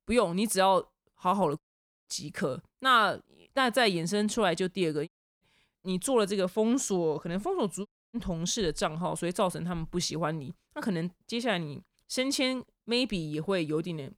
不用，你只要好好的即可。那那再延伸出来就第二个，因你做了这个封锁，可能封锁主跟同事的账号，所以造成他们不喜欢你。那可能接下来你升迁，maybe 也会有一点点